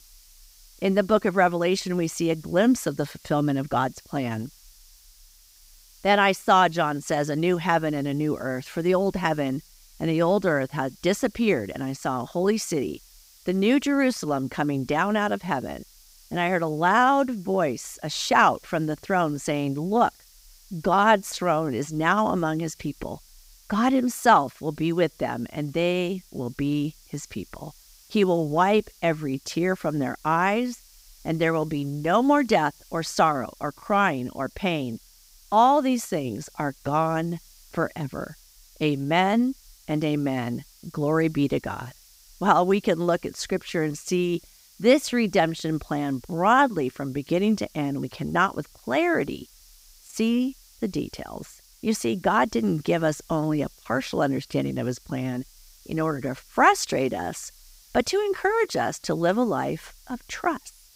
In the book of Revelation, we see a glimpse of the fulfillment of God's plan. Then I saw, John says, a new heaven and a new earth, for the old heaven and the old earth had disappeared. And I saw a holy city, the new Jerusalem, coming down out of heaven. And I heard a loud voice, a shout from the throne saying, Look, God's throne is now among his people. God himself will be with them, and they will be his people. He will wipe every tear from their eyes, and there will be no more death or sorrow or crying or pain. All these things are gone forever. Amen and amen. Glory be to God. While we can look at scripture and see this redemption plan broadly from beginning to end, we cannot with clarity see the details. You see, God didn't give us only a partial understanding of his plan in order to frustrate us, but to encourage us to live a life of trust.